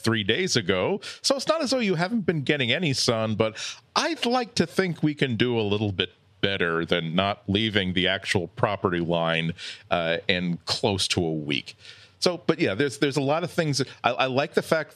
three days ago so it's not as though you haven't been getting any sun but i'd like to think we can do a little bit better than not leaving the actual property line uh, in close to a week so but yeah there's there's a lot of things that, I, I like the fact